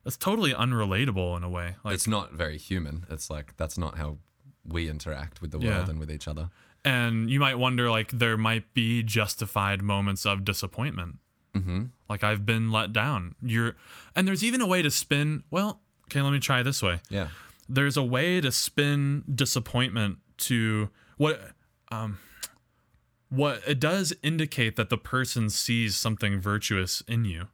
it's totally unrelatable in a way. Like, it's not very human. It's like that's not how we interact with the world yeah. and with each other. And you might wonder like there might be justified moments of disappointment like I've been let down you're and there's even a way to spin well okay let me try this way yeah there's a way to spin disappointment to what um, what it does indicate that the person sees something virtuous in you